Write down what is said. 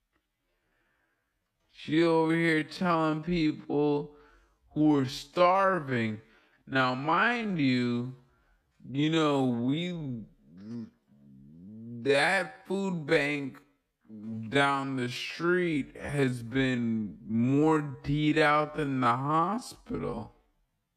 she over here telling people who are starving. Now, mind you, you know, we, that food bank down the street has been more deed out than the hospital.